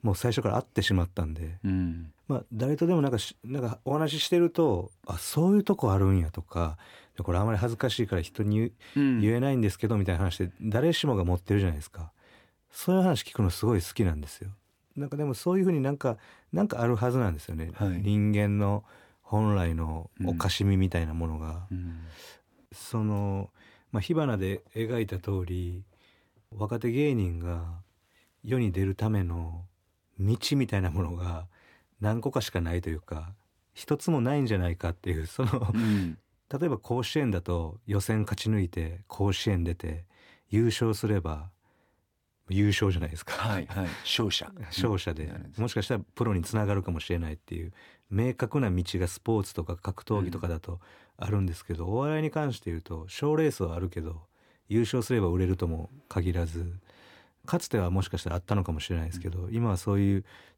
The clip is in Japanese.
もう最初から合ってしまったんでうん、うんまあ、誰とでもなんか、なんかお話ししてると、あ、そういうとこあるんやとか、これあんまり恥ずかしいから人に言えないんですけどみたいな話で、誰しもが持ってるじゃないですか。そういう話聞くのすごい好きなんですよ。なんかでもそういうふうになんか、なんかあるはずなんですよね。はい、人間の本来のおかしみみたいなものが。うんうん、その、まあ、火花で描いた通り、若手芸人が世に出るための道みたいなものが、何個かしかないというか、一つもないんじゃないかっていう、その、例えば甲子園だと予選勝ち抜いて甲子園出て優勝すれば優勝じゃないですか。はいはい。勝者。勝者で。もしかしたらプロに繋がるかもしれないっていう明確な道がスポーツとか格闘技とかだとあるんですけど、お笑いに関して言うと賞レースはあるけど、優勝すれば売れるとも限らず、かつてはもしかしたらあったのかもしれないですけど今はそういう